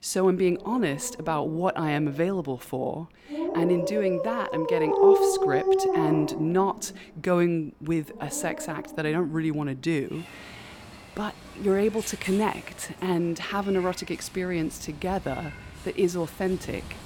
So I'm being honest about what I am available for. And in doing that, I'm getting off script and not going with a sex act that I don't really want to do. But you're able to connect and have an erotic experience together that is authentic